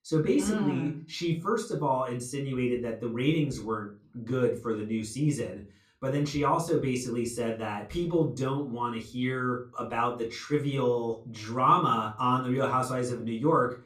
so basically mm. she first of all insinuated that the ratings weren't good for the new season but then she also basically said that people don't want to hear about the trivial drama on the Real Housewives of New York